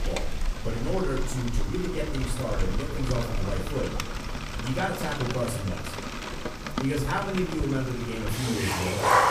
But in order to to really get things started and get things off on the right foot, you got to tackle Carson Wentz. Because how many of you remember the game a few years ago?